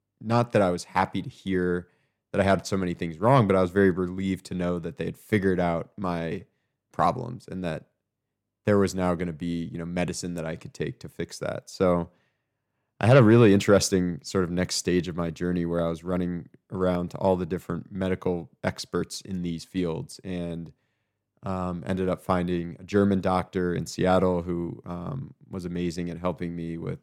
Not that I was happy to hear that I had so many things wrong, but I was very relieved to know that they had figured out my problems and that there was now gonna be, you know, medicine that I could take to fix that. So I had a really interesting sort of next stage of my journey where I was running around to all the different medical experts in these fields and um, ended up finding a German doctor in Seattle who um, was amazing at helping me